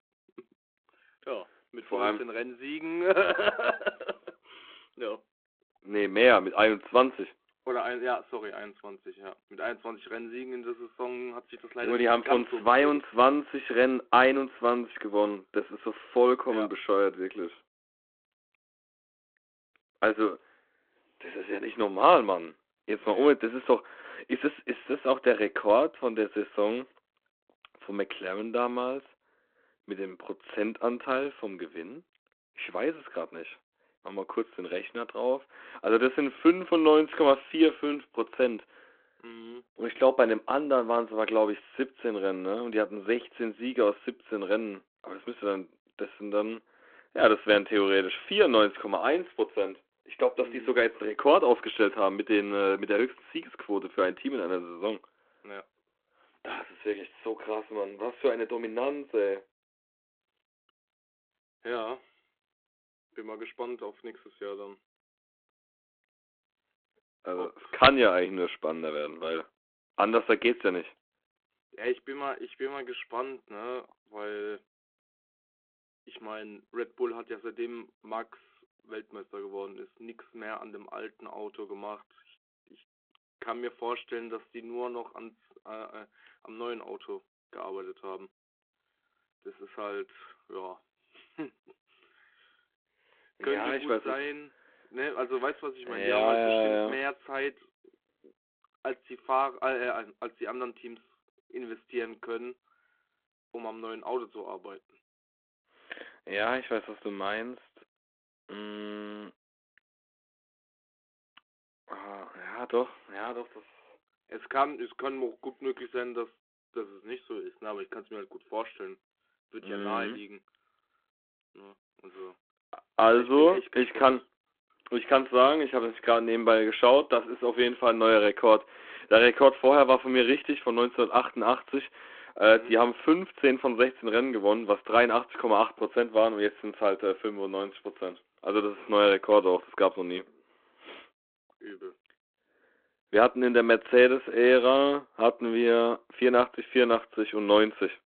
ja. mit 14 Rennsiegen ja. nee, mehr mit 21. Oder ein, ja, sorry, 21. ja. Mit 21 Rennsiegen in der Saison hat sich das leider Und nicht Nur die haben von so 22 Rennen 21 gewonnen. Das ist so vollkommen ja. bescheuert, wirklich. Also, das ist ja nicht normal, Mann. Jetzt mal ohne, das ist doch. Ist das, ist das auch der Rekord von der Saison von McLaren damals mit dem Prozentanteil vom Gewinn? Ich weiß es gerade nicht. Machen wir kurz den Rechner drauf. Also, das sind 95,45 Prozent. Mhm. Und ich glaube, bei einem anderen waren es aber, glaube ich, 17 Rennen, ne? Und die hatten 16 Siege aus 17 Rennen. Aber das müsste dann, das sind dann, ja, das wären theoretisch 94,1 Prozent. Ich glaube, dass mhm. die sogar jetzt einen Rekord aufgestellt haben mit, den, mit der höchsten Siegesquote für ein Team in einer Saison. Ja. Das ist wirklich so krass, Mann. Was für eine Dominanz, ey. Ja bin mal gespannt auf nächstes Jahr dann. Also Ob. es kann ja eigentlich nur spannender werden, weil anders da geht's ja nicht. Ja, ich bin mal ich bin mal gespannt, ne, weil ich meine, Red Bull hat ja seitdem Max Weltmeister geworden ist, nichts mehr an dem alten Auto gemacht. Ich, ich kann mir vorstellen, dass die nur noch ans äh, äh, am neuen Auto gearbeitet haben. Das ist halt, ja. könnte ja, ich gut weiß, sein, ne? also weißt du was ich meine, ja hat halt bestimmt mehr Zeit als die, Fahr- äh, als die anderen Teams investieren können, um am neuen Auto zu arbeiten. Ja, ich weiß, was du meinst. Mm. Ah, ja, doch. Ja, doch das. Es kann es kann auch gut möglich sein, dass, dass es nicht so ist. Ne? aber ich kann es mir halt gut vorstellen. Wird ja naheliegen. Also. Also, ich, ich kann es ich sagen, ich habe gerade nebenbei geschaut, das ist auf jeden Fall ein neuer Rekord. Der Rekord vorher war von mir richtig, von 1988. Mhm. Äh, die haben 15 von 16 Rennen gewonnen, was 83,8 Prozent waren und jetzt sind es halt äh, 95 Also das ist ein neuer Rekord auch, das gab es noch nie. Übel. Wir hatten in der Mercedes-Ära hatten wir 84, 84 und 90